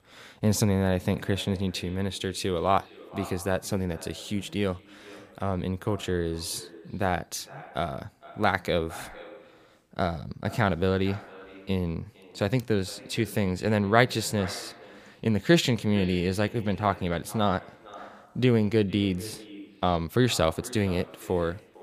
and something that i think Christians need to minister to a lot because that's something that's a huge deal um, in culture is that uh, lack of um, accountability in. so i think those two things. and then righteousness in the christian community is like we've been talking about it's not doing good deeds um, for yourself it's doing it for